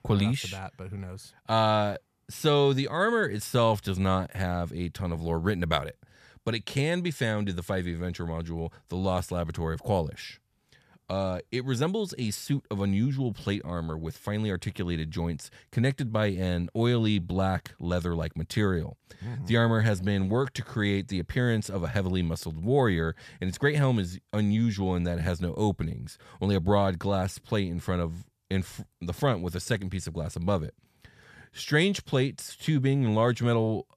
qualish. To that but who knows uh, so the armor itself does not have a ton of lore written about it but it can be found in the Five Adventure module, the Lost Laboratory of Qualish. Uh, it resembles a suit of unusual plate armor with finely articulated joints connected by an oily black leather-like material. Mm-hmm. The armor has been worked to create the appearance of a heavily muscled warrior, and its great helm is unusual in that it has no openings, only a broad glass plate in front of in f- the front with a second piece of glass above it. Strange plates, tubing, and large metal